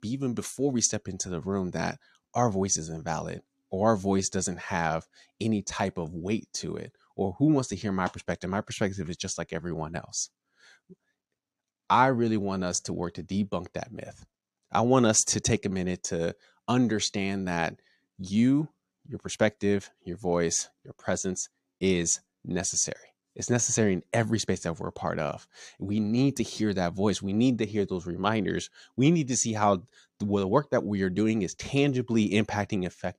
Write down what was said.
even before we step into the room, that our voice is invalid or our voice doesn't have any type of weight to it. Or who wants to hear my perspective? My perspective is just like everyone else. I really want us to work to debunk that myth. I want us to take a minute to understand that you, your perspective, your voice, your presence is necessary. It's necessary in every space that we're a part of. We need to hear that voice. We need to hear those reminders. We need to see how the work that we are doing is tangibly impacting,